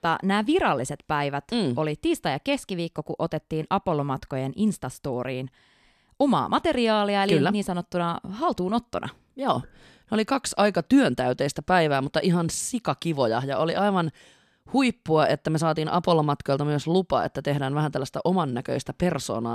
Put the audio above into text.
nämä viralliset päivät mm. oli tiistai ja keskiviikko, kun otettiin Apollo-matkojen Instastoriin omaa materiaalia, eli kyllä. niin sanottuna haltuunottona. Joo. Ne oli kaksi aika työntäyteistä päivää, mutta ihan sikakivoja. Ja oli aivan huippua, että me saatiin Apollo-matkoilta myös lupa, että tehdään vähän tällaista oman näköistä